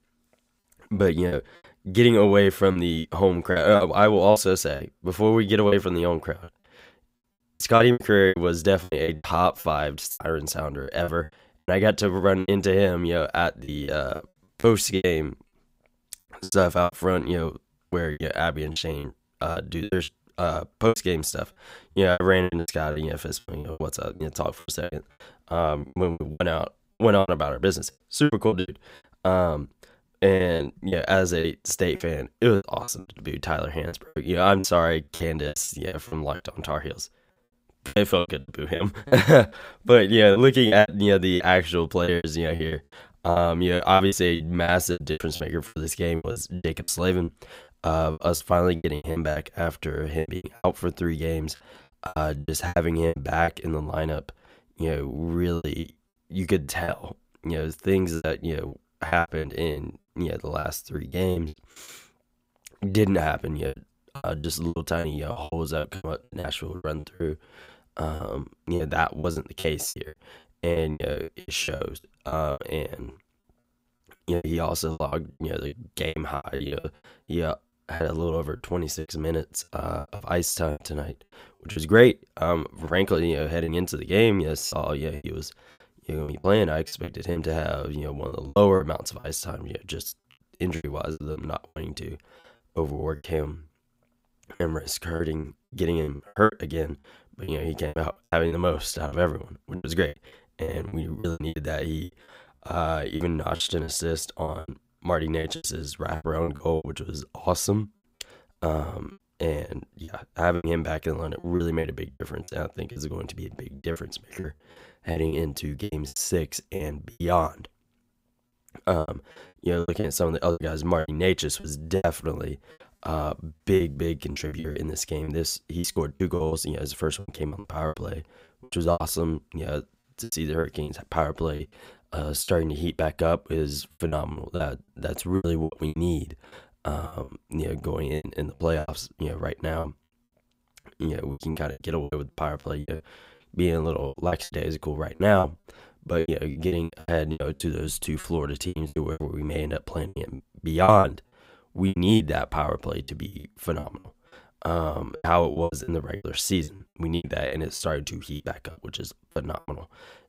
but you know getting away from the home crowd. Uh, I will also say before we get away from the home crowd, Scotty McCreary was definitely a top five siren sounder ever. And I got to run into him, you know, at the, uh, post game stuff out front, you know, where you know, Abby and Shane, uh, do their uh post game stuff. You know, I ran into Scotty, you know, fistful, you know, what's up, you know, talk for a second. Um, when we went out, went on about our business, super cool dude. Um, and yeah, you know, as a state fan, it was awesome to boot Tyler Hansbroke. You know, I'm sorry, Candace, yeah, you know, from Locked on Tar Heels. But it felt good to boot him. but yeah, you know, looking at you know the actual players, you know, here, um, you know, obviously a massive difference maker for this game was Jacob Slavin of uh, us finally getting him back after him being out for three games, uh, just having him back in the lineup, you know, really you could tell, you know, things that, you know, happened in yeah, you know, the last three games didn't happen, you know, had uh, just little tiny you know, holes that would come up that Nashville would run through. Um, you know, that wasn't the case here, and you know, it showed. Um And you know, he also logged you know, the game high. You know, he you know, had a little over 26 minutes uh, of ice time tonight, which was great. Um, frankly, you know, heading into the game, you know, saw, yeah you know, he was. He'll be playing. I expected him to have, you know, one of the lower amounts of ice time, you know, just injury wise of them not wanting to overwork him and risk hurting getting him hurt again. But you know, he came out having the most out of everyone, which was great. And we really needed that. He uh even notched an assist on Marty Natchez's wraparound goal, which was awesome. Um, and yeah, having him back in the line it really made a big difference, and I think is going to be a big difference maker heading into game six and beyond um you know looking at some of the other guys marty natchez was definitely a big big contributor in this game this he scored two goals you know his first one came on the power play which was awesome you know to see the hurricanes power play uh starting to heat back up is phenomenal that that's really what we need um you know going in in the playoffs you know right now you know we can kind of get away with the power play you know, being a little lackadaisical right now, but you know, getting ahead, you know, to those two Florida teams, whoever we may end up playing it beyond, we need that power play to be phenomenal, um, how it was in the regular season, we need that, and it started to heat back up, which is phenomenal,